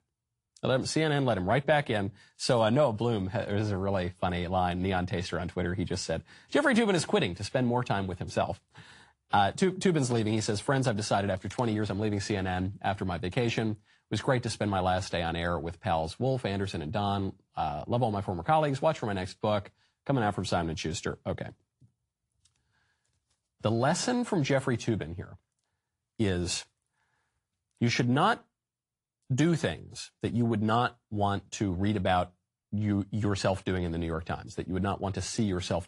Let him, CNN let him right back in. So uh, Noah Bloom, there's a really funny line, neon taster on Twitter. He just said, Jeffrey Toobin is quitting to spend more time with himself. Uh, to- Toobin's leaving. He says, Friends, I've decided after 20 years I'm leaving CNN after my vacation. It was great to spend my last day on air with pals Wolf, Anderson, and Don. Uh, love all my former colleagues. Watch for my next book coming out from Simon Schuster. Okay. The lesson from Jeffrey Tubin here is you should not do things that you would not want to read about you, yourself doing in the New York Times, that you would not want to see yourself